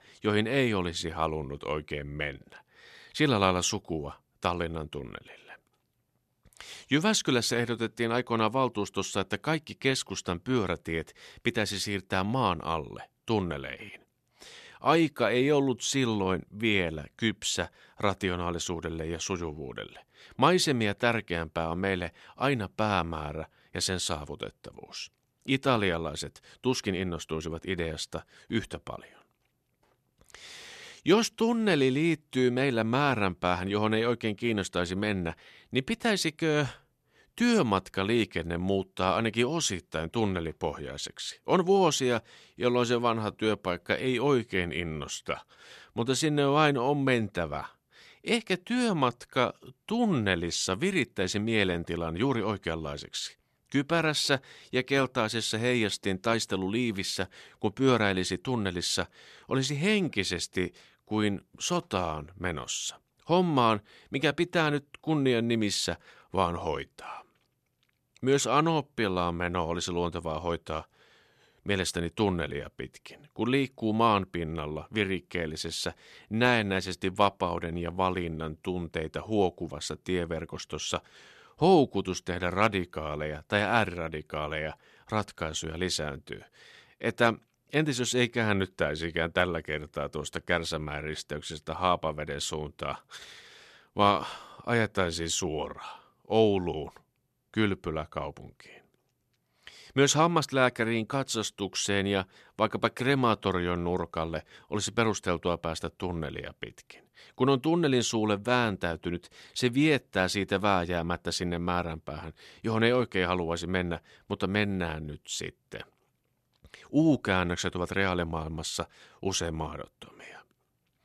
joihin ei olisi halunnut oikein mennä. Sillä lailla sukua Tallinnan tunnelille. Jyväskylässä ehdotettiin aikoinaan valtuustossa, että kaikki keskustan pyörätiet pitäisi siirtää maan alle tunneleihin. Aika ei ollut silloin vielä kypsä rationaalisuudelle ja sujuvuudelle. Maisemia tärkeämpää on meille aina päämäärä ja sen saavutettavuus. Italialaiset tuskin innostuisivat ideasta yhtä paljon. Jos tunneli liittyy meillä määränpäähän, johon ei oikein kiinnostaisi mennä, niin pitäisikö. Työmatka liikenne muuttaa ainakin osittain tunnelipohjaiseksi. On vuosia, jolloin se vanha työpaikka ei oikein innosta, mutta sinne vain on mentävä. Ehkä työmatka tunnelissa virittäisi mielentilan juuri oikeanlaiseksi. Kypärässä ja keltaisessa heijastin taisteluliivissä, kun pyöräilisi tunnelissa, olisi henkisesti kuin sotaan menossa. Hommaan, mikä pitää nyt kunnian nimissä vaan hoitaa. Myös Anoppilaan meno olisi luontevaa hoitaa mielestäni tunnelia pitkin, kun liikkuu maanpinnalla pinnalla virikkeellisessä näennäisesti vapauden ja valinnan tunteita huokuvassa tieverkostossa houkutus tehdä radikaaleja tai ääriradikaaleja ratkaisuja lisääntyy. Että entis jos ei käännyttäisikään tällä kertaa tuosta risteyksestä haapaveden suuntaan, vaan ajettaisiin suoraan Ouluun kylpyläkaupunkiin. Myös hammastlääkäriin, katsastukseen ja vaikkapa krematorion nurkalle olisi perusteltua päästä tunnelia pitkin. Kun on tunnelin suulle vääntäytynyt, se viettää siitä vääjäämättä sinne määränpäähän, johon ei oikein haluaisi mennä, mutta mennään nyt sitten. U-käännökset ovat reaalimaailmassa usein mahdottomia.